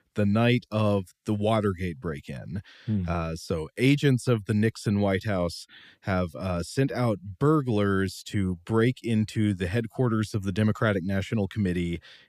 the night of the watergate break-in hmm. uh, so agents of the nixon white house have uh, sent out burglars to break into the headquarters of the democratic national committee